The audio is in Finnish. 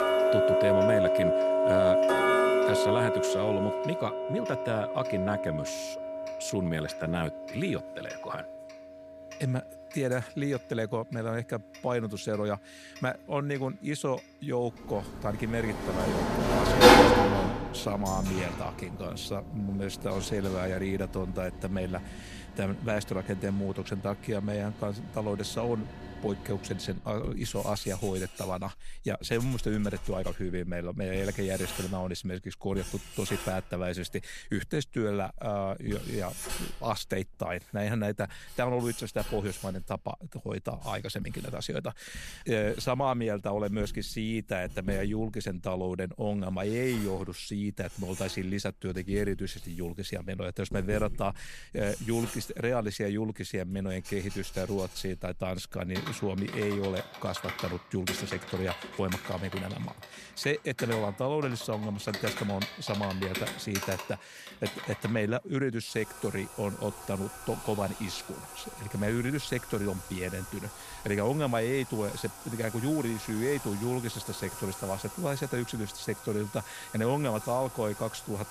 tuttu teema meilläkin tässä lähetyksessä ollut. Mutta Mika, miltä tämä Akin näkemys sun mielestä näytti? Liiotteleeko hän? En mä tiedä, liiotteleeko. Meillä on ehkä painotuseroja. Mä on niin kuin iso joukko tai ainakin merkittävä joukko asioita, joista mä oon samaa mieltä Akin kanssa. Mun mielestä on selvää ja riidatonta, että meillä tämän väestörakenteen muutoksen takia meidän kans- taloudessa on – poikkeuksellisen iso asia hoidettavana. Ja se on mielestäni ymmärretty aika hyvin. Meillä, meidän eläkejärjestelmä on esimerkiksi korjattu tosi päättäväisesti yhteistyöllä ää, ja Asteittain. Näitä. Tämä on ollut itse asiassa tämä pohjoismainen tapa että hoitaa aikaisemminkin näitä asioita. Samaa mieltä olen myöskin siitä, että meidän julkisen talouden ongelma ei johdu siitä, että me oltaisiin lisätty jotenkin erityisesti julkisia menoja. Että jos me verrataan reaalisia julkisia menojen kehitystä Ruotsiin tai Tanskaan, niin Suomi ei ole kasvattanut julkista sektoria voimakkaammin kuin nämä maat. Se, että me ollaan taloudellisessa ongelmassa, niin tästä mä olen samaa mieltä siitä, että, että meillä yrityssektori, on ottanut kovan iskun. Eli meidän yrityssektori on pienentynyt. Eli ongelma ei tule, se syy ei tule julkisesta sektorista, vaan se tulee sieltä yksityisestä sektorilta. Ja ne ongelmat alkoi